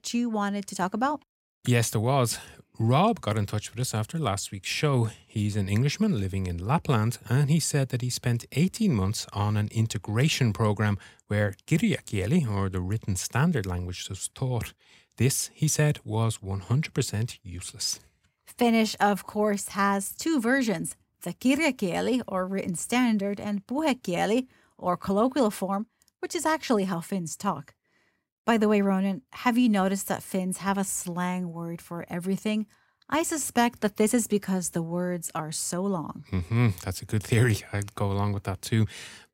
you wanted to talk about. Yes, there was. Rob got in touch with us after last week's show. He's an Englishman living in Lapland, and he said that he spent 18 months on an integration program where Kiriakieli, or the written standard language, was taught. This, he said, was 100% useless. Finnish, of course, has two versions, the kirjekieli, or written standard, and puhekieli, or colloquial form, which is actually how Finns talk. By the way, Ronan, have you noticed that Finns have a slang word for everything? I suspect that this is because the words are so long. Mm-hmm. That's a good theory. I'd go along with that too.